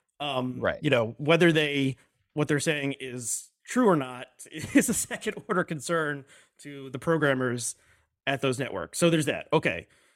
right. you know whether they what they're saying is true or not is a second order concern to the programmers at those networks so there's that okay